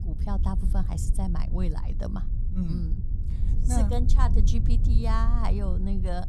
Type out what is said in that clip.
股票大部分还是在买未来的嘛，嗯，嗯是是跟 Chat GPT 呀、啊，还有那个